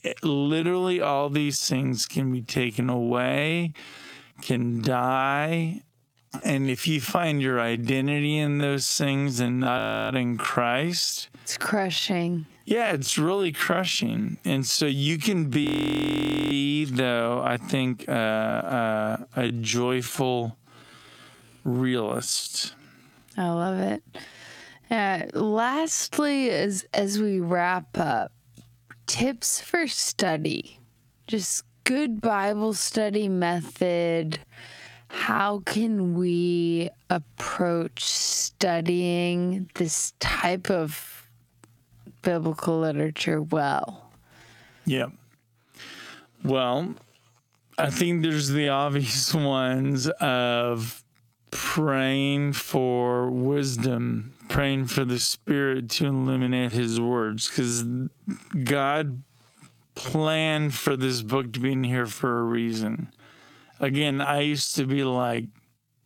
literally, all these things can be taken away, can die and if you find your identity in those things and not in christ it's crushing yeah it's really crushing and so you can be though i think uh, uh, a joyful realist i love it uh, lastly as, as we wrap up tips for study just good bible study method how can we approach studying this type of biblical literature well yep well i think there's the obvious ones of praying for wisdom praying for the spirit to illuminate his words because god plan for this book to be in here for a reason. Again, I used to be like,